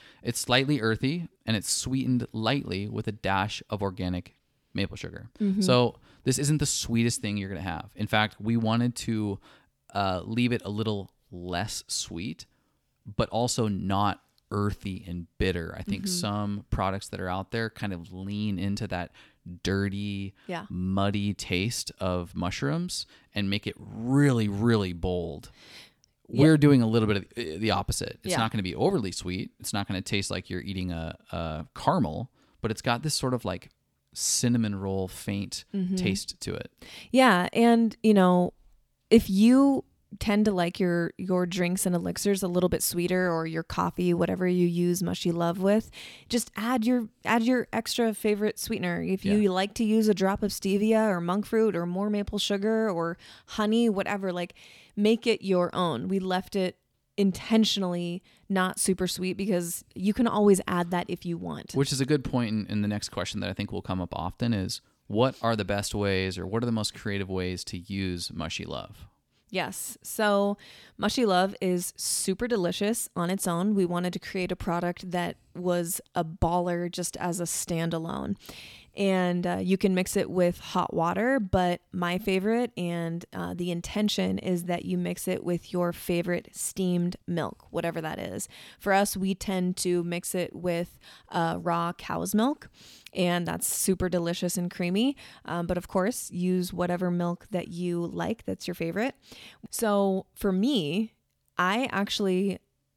It's slightly earthy and it's sweetened lightly with a dash of organic maple sugar. Mm-hmm. So, this isn't the sweetest thing you're gonna have. In fact, we wanted to uh, leave it a little less sweet, but also not earthy and bitter. I think mm-hmm. some products that are out there kind of lean into that dirty, yeah. muddy taste of mushrooms and make it really, really bold. We're yep. doing a little bit of the opposite. It's yeah. not going to be overly sweet. It's not going to taste like you're eating a, a caramel, but it's got this sort of like cinnamon roll faint mm-hmm. taste to it. Yeah. And, you know, if you. Tend to like your your drinks and elixirs a little bit sweeter, or your coffee, whatever you use Mushy Love with. Just add your add your extra favorite sweetener. If you yeah. like to use a drop of stevia or monk fruit, or more maple sugar or honey, whatever, like make it your own. We left it intentionally not super sweet because you can always add that if you want. Which is a good point in, in the next question that I think will come up often is what are the best ways or what are the most creative ways to use Mushy Love. Yes. So Mushy Love is super delicious on its own. We wanted to create a product that. Was a baller just as a standalone, and uh, you can mix it with hot water. But my favorite, and uh, the intention is that you mix it with your favorite steamed milk, whatever that is. For us, we tend to mix it with uh, raw cow's milk, and that's super delicious and creamy. Um, but of course, use whatever milk that you like that's your favorite. So for me, I actually